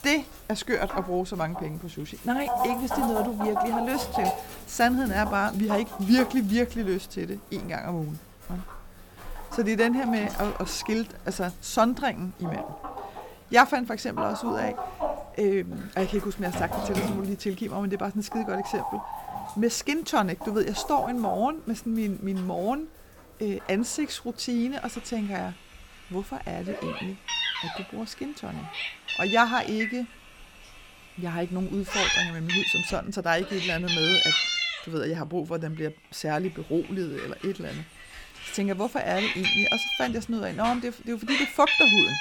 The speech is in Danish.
det er skørt at bruge så mange penge på sushi. Nej, ikke hvis det er noget, du virkelig har lyst til. Sandheden er bare, at vi har ikke virkelig, virkelig lyst til det en gang om ugen. Så det er den her med at skille altså sondringen imellem. Jeg fandt for eksempel også ud af, øh, og jeg kan ikke huske, om jeg har sagt det til dig, så må du lige tilgive mig, men det er bare sådan et skide godt eksempel. Med skin tonic, du ved, jeg står en morgen med sådan min, min morgen øh, ansigtsrutine, og så tænker jeg, hvorfor er det egentlig, at du bruger skin tonic? Og jeg har ikke, jeg har ikke nogen udfordringer med min hud som sådan, så der er ikke et eller andet med, at du ved, at jeg har brug for, at den bliver særlig beroliget eller et eller andet. Så tænker jeg, hvorfor er det egentlig? Og så fandt jeg sådan ud af, at det er, jo, det er jo fordi, det fugter huden.